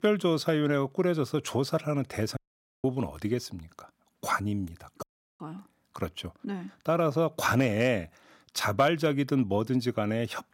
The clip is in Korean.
꾸려져서 조사를 하는 대상의 대부분 어디겠습니까? 관입니다. 관. 그러니까요. 그렇죠. 네. 따라서 관에. 자발적이든 뭐든지 간에